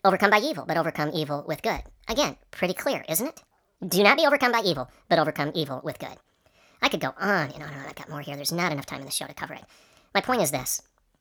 overcome by evil, but overcome evil with good. Again, pretty clear, isn't it? Do not be overcome by evil, but overcome evil with good. I could go on and on and on. I've got more here. There's not enough time in the show to cover it. My point is this.